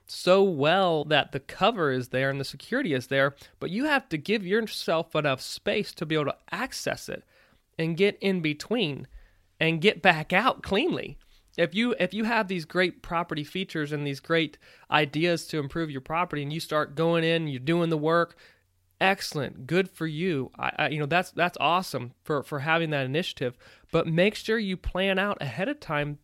so well that the cover is there and the security is there, but you have to give yourself enough space to be able to access it and get in between. And get back out cleanly if you if you have these great property features and these great ideas to improve your property and you start going in and you're doing the work excellent good for you I, I you know that's that's awesome for for having that initiative, but make sure you plan out ahead of time